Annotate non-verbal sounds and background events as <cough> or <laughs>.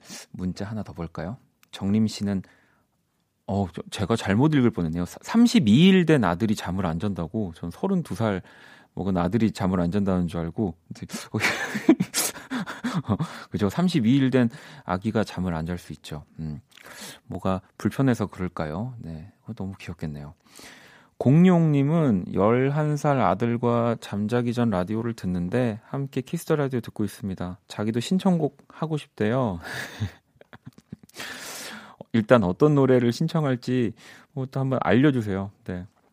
문자 하나 더 볼까요? 정림 씨는 어, 저, 제가 잘못 읽을 뻔했네요. 32일 된 아들이 잠을 안 잔다고 전 32살 뭐그 아들이 잠을 안 잔다는 줄 알고 그 <laughs> 어, 그죠? 32일 된 아기가 잠을 안잘수 있죠. 음. 뭐가 불편해서 그럴까요? 네, 어, 너무 귀엽겠네요. 공룡님은 1 1살 아들과 잠자기 전 라디오를 듣는데 함께 키스터 라디오 듣고 있습니다. 자기도 신청곡 하고 싶대요. <laughs> 일단 어떤 노래를 신청할지 또 한번 알려주세요. 네.